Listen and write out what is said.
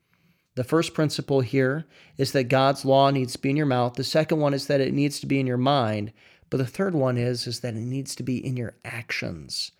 the first principle here is that God's law needs to be in your mouth. The second one is that it needs to be in your mind. But the third one is is that it needs to be in your actions,